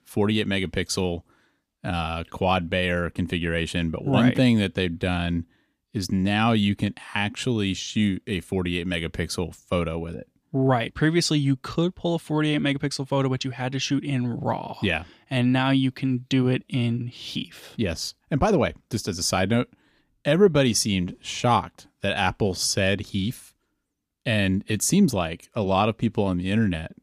48 megapixel uh, quad Bayer configuration. But one right. thing that they've done is now you can actually shoot a 48 megapixel photo with it. Right, previously you could pull a 48 megapixel photo but you had to shoot in raw. Yeah. And now you can do it in HEIF. Yes. And by the way, just as a side note, everybody seemed shocked that Apple said HEIF and it seems like a lot of people on the internet